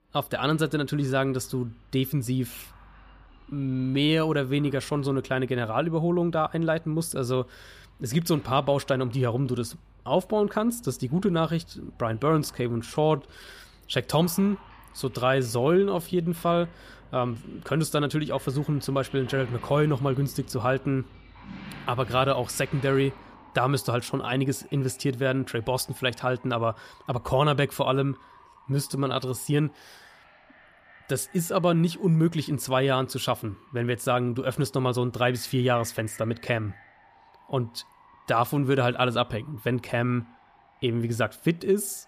auf der anderen Seite natürlich sagen, dass du defensiv mehr oder weniger schon so eine kleine Generalüberholung da einleiten musst. Also, es gibt so ein paar Bausteine, um die herum du das aufbauen kannst. Das ist die gute Nachricht. Brian Burns, Cayman Short, Shaq Thompson. So drei Säulen auf jeden Fall. Ähm, könntest du dann natürlich auch versuchen, zum Beispiel Gerald McCoy nochmal günstig zu halten. Aber gerade auch Secondary. Da müsste halt schon einiges investiert werden. Trey Boston vielleicht halten, aber, aber Cornerback vor allem müsste man adressieren. Das ist aber nicht unmöglich, in zwei Jahren zu schaffen, wenn wir jetzt sagen, du öffnest noch mal so ein Drei- 3- bis Vier-Jahres-Fenster mit Cam. Und davon würde halt alles abhängen. Und wenn Cam eben, wie gesagt, fit ist,